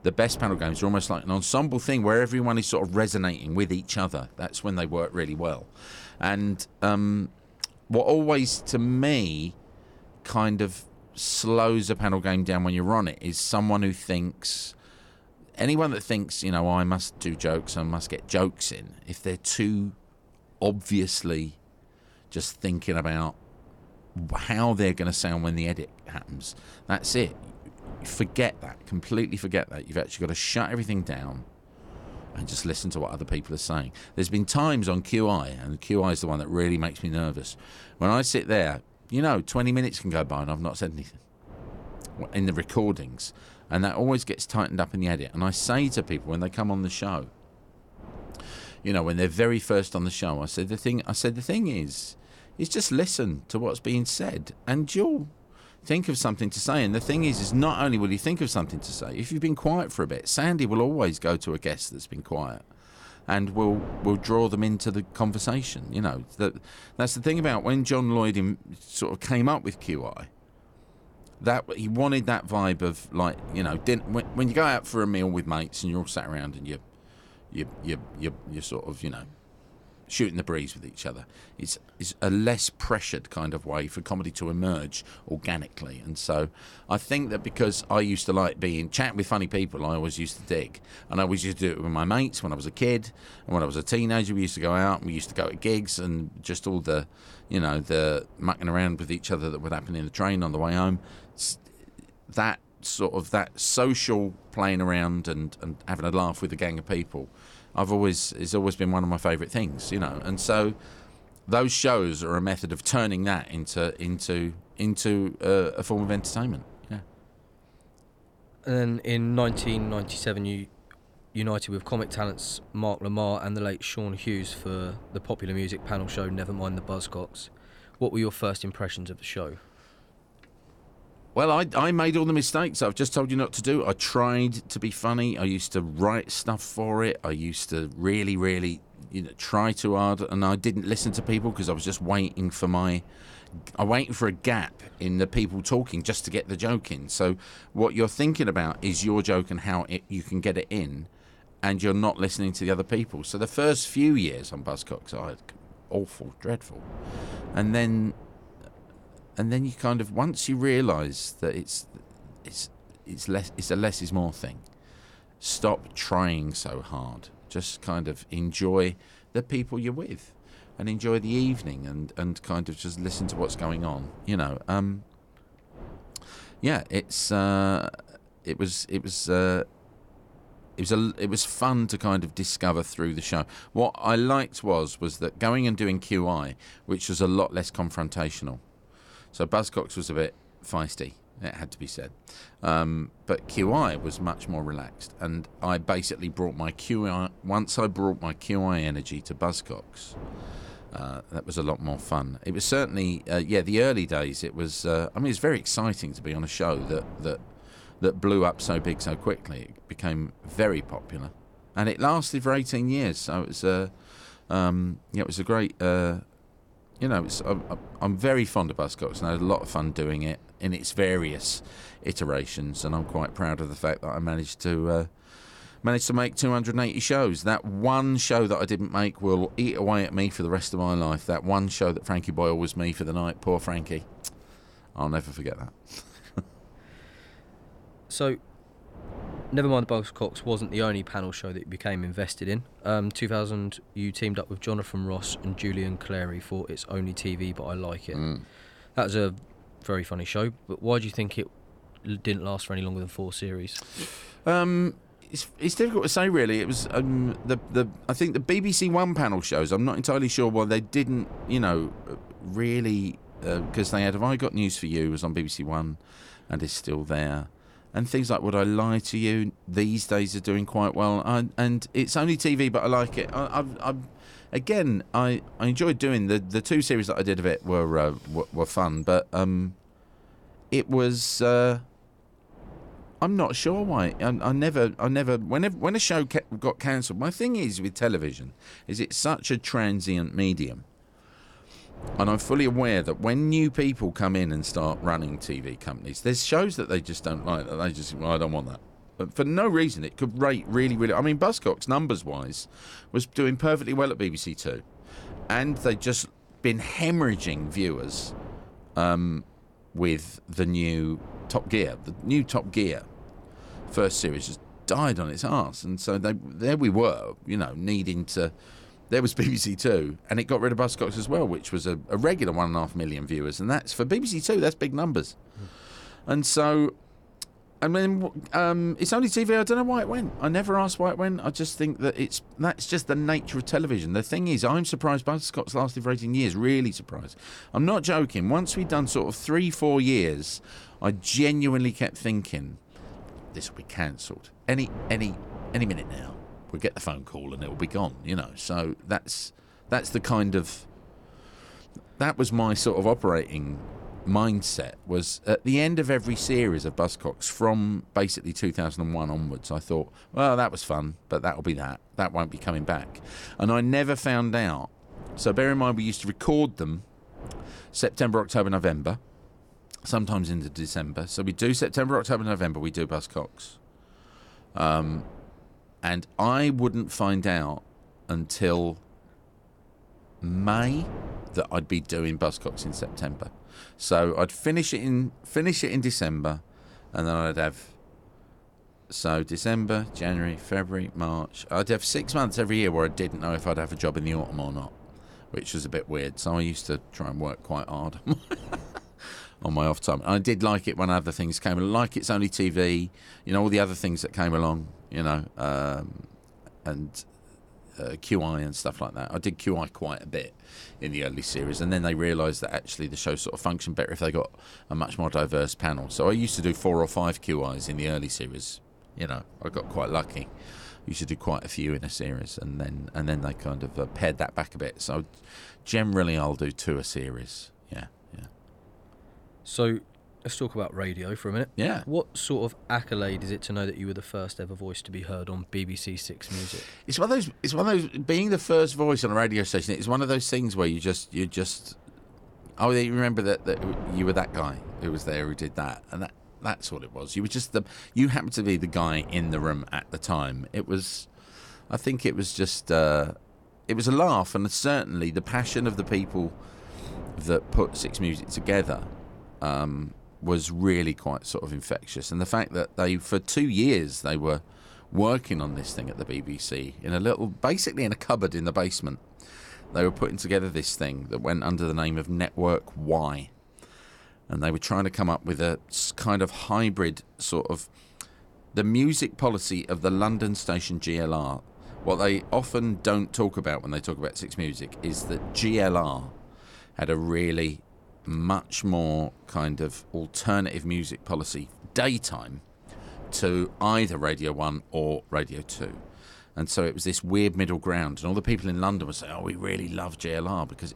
the best panel games are almost like an ensemble thing where everyone is sort of resonating with each other. That's when they work really well. And um, what always, to me, kind of slows a panel game down when you're on it is someone who thinks, anyone that thinks, you know, I must do jokes, I must get jokes in. If they're too obviously just thinking about, How they're going to sound when the edit happens? That's it. Forget that completely. Forget that. You've actually got to shut everything down and just listen to what other people are saying. There's been times on QI and QI is the one that really makes me nervous. When I sit there, you know, twenty minutes can go by and I've not said anything in the recordings, and that always gets tightened up in the edit. And I say to people when they come on the show, you know, when they're very first on the show, I said the thing. I said the thing is. Is just listen to what's being said, and you'll think of something to say. And the thing is, is not only will you think of something to say if you've been quiet for a bit. Sandy will always go to a guest that's been quiet, and will will draw them into the conversation. You know that that's the thing about when John Lloyd sort of came up with QI. That he wanted that vibe of like you know when you go out for a meal with mates and you're all sat around and you you you you sort of you know shooting the breeze with each other. It's, it's a less pressured kind of way for comedy to emerge organically. And so I think that because I used to like being, chat with funny people, I always used to dig. And I always used to do it with my mates when I was a kid. And when I was a teenager, we used to go out and we used to go to gigs and just all the, you know, the mucking around with each other that would happen in the train on the way home. It's that sort of, that social playing around and, and having a laugh with a gang of people I've always it's always been one of my favorite things, you know. And so those shows are a method of turning that into into into a, a form of entertainment, yeah. And in 1997 you united with comic talents Mark Lamar and the late Sean Hughes for the popular music panel show Never Mind the Buzzcocks. What were your first impressions of the show? Well, I, I made all the mistakes I've just told you not to do. I tried to be funny. I used to write stuff for it. I used to really really you know try too hard, and I didn't listen to people because I was just waiting for my I waiting for a gap in the people talking just to get the joke in. So what you're thinking about is your joke and how it, you can get it in, and you're not listening to the other people. So the first few years on Buzzcocks, I oh, awful dreadful, and then. And then you kind of once you realize that it's it's, it's, less, it's a less is more thing stop trying so hard just kind of enjoy the people you're with and enjoy the evening and, and kind of just listen to what's going on you know um, yeah it's uh, it was it was uh, it was a, it was fun to kind of discover through the show what I liked was was that going and doing QI which was a lot less confrontational so buzzcocks was a bit feisty, it had to be said. Um, but qi was much more relaxed. and i basically brought my qi, once i brought my qi energy to buzzcocks, uh, that was a lot more fun. it was certainly, uh, yeah, the early days, it was, uh, i mean, it was very exciting to be on a show that, that that blew up so big, so quickly. it became very popular. and it lasted for 18 years. so it was, uh, um, yeah, it was a great. Uh, you know, it's, I'm, I'm very fond of Buzzcocks, and I had a lot of fun doing it in its various iterations, and I'm quite proud of the fact that I managed to, uh, managed to make 280 shows. That one show that I didn't make will eat away at me for the rest of my life. That one show that Frankie Boyle was me for the night. Poor Frankie. I'll never forget that. so... Never mind. The Bugs Cox wasn't the only panel show that it became invested in. Um, 2000, you teamed up with Jonathan Ross and Julian Clary for its only TV. But I like it. Mm. That was a very funny show. But why do you think it didn't last for any longer than four series? Um, it's, it's difficult to say, really. It was um, the the I think the BBC One panel shows. I'm not entirely sure why they didn't, you know, really, because uh, they had. Have I got news for you? Was on BBC One, and it's still there and things like what I lie to you these days are doing quite well I, and it's only TV but I like it I I again I I enjoyed doing the the two series that I did of it were uh, were, were fun but um, it was uh, I'm not sure why I I never I never whenever when a show kept, got cancelled my thing is with television is it such a transient medium and I'm fully aware that when new people come in and start running TV companies, there's shows that they just don't like. They just, well, I don't want that. But for no reason, it could rate really, really. I mean, Buzzcocks, numbers wise, was doing perfectly well at BBC Two. And they'd just been hemorrhaging viewers um, with the new Top Gear. The new Top Gear first series just died on its arse. And so they there we were, you know, needing to there was bbc2 and it got rid of buzzcocks as well which was a, a regular 1.5 million viewers and that's for bbc2 that's big numbers mm. and so i mean um, it's only tv i don't know why it went i never asked why it went i just think that it's that's just the nature of television the thing is i'm surprised buzzcocks lasted for 18 years really surprised i'm not joking once we'd done sort of three four years i genuinely kept thinking this will be cancelled any any any minute now we we'll get the phone call, and it'll be gone, you know, so that's that's the kind of that was my sort of operating mindset was at the end of every series of buscocks from basically two thousand and one onwards, I thought, well, that was fun, but that'll be that that won't be coming back and I never found out, so bear in mind, we used to record them September, October, November, sometimes into December, so we do September, October, November, we do buscocks um. And I wouldn't find out until May that I'd be doing Buzzcocks in September, so I'd finish it in finish it in December, and then I'd have so December, January, February, March. I'd have six months every year where I didn't know if I'd have a job in the autumn or not, which was a bit weird. So I used to try and work quite hard on my off time. I did like it when other things came, along, like it's only TV, you know, all the other things that came along. You know, um, and uh, QI and stuff like that. I did QI quite a bit in the early series, and then they realised that actually the show sort of functioned better if they got a much more diverse panel. So I used to do four or five QIs in the early series. You know, I got quite lucky. I used to do quite a few in a series, and then and then they kind of uh, paired that back a bit. So generally, I'll do two a series. Yeah, yeah. So. Let's talk about radio for a minute. Yeah. What sort of accolade is it to know that you were the first ever voice to be heard on BBC Six Music? It's one of those it's one of those being the first voice on a radio station, it's one of those things where you just you just Oh, you remember that, that you were that guy who was there who did that. And that, that's what it was. You were just the you happened to be the guy in the room at the time. It was I think it was just uh, it was a laugh and certainly the passion of the people that put Six Music together, um, was really quite sort of infectious, and the fact that they, for two years, they were working on this thing at the BBC in a little basically in a cupboard in the basement. They were putting together this thing that went under the name of Network Y, and they were trying to come up with a kind of hybrid sort of the music policy of the London station GLR. What they often don't talk about when they talk about Six Music is that GLR had a really much more kind of alternative music policy daytime to either radio one or radio two and so it was this weird middle ground and all the people in london would say oh we really love jlr because